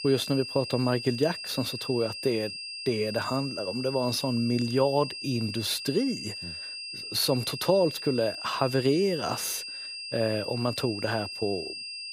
Och just när vi pratar om Michael Jackson så tror jag att det är det det handlar om. Det var en sån miljardindustri mm. som totalt skulle havereras eh, om man tog det här på,